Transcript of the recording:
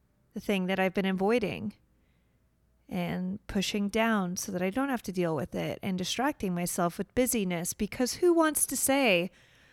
the thing that I've been avoiding. And pushing down so that I don't have to deal with it and distracting myself with busyness. Because who wants to say